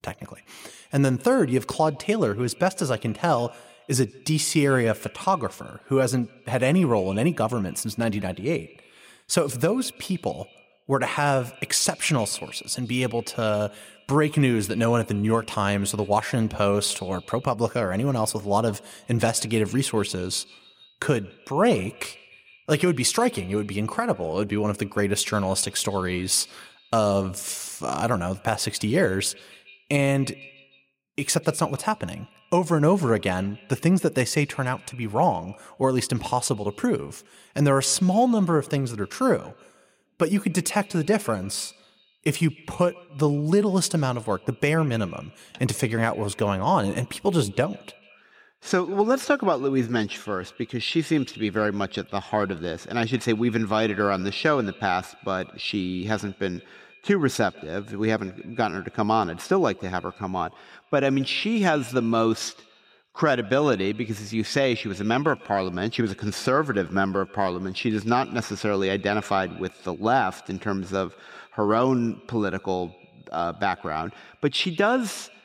technically. And then third you have Claude Taylor who as best as I can tell, is a DC area photographer who hasn't had any role in any government since 1998. So if those people were to have exceptional sources and be able to break news that no one at the New York Times or the Washington Post or ProPublica or anyone else with a lot of investigative resources could break, like it would be striking, it would be incredible. It would be one of the greatest journalistic stories of I don't know, the past 60 years and except that's not what's happening over and over again the things that they say turn out to be wrong or at least impossible to prove and there are a small number of things that are true but you could detect the difference if you put the littlest amount of work the bare minimum into figuring out what was going on and people just don't so well, let's talk about Louise mensch first because she seems to be very much at the heart of this, and I should say we've invited her on the show in the past, but she hasn't been too receptive. We haven't gotten her to come on. I'd still like to have her come on, but I mean, she has the most credibility because, as you say, she was a member of parliament, she was a conservative member of parliament, she does not necessarily identified with the left in terms of her own political uh, background, but she does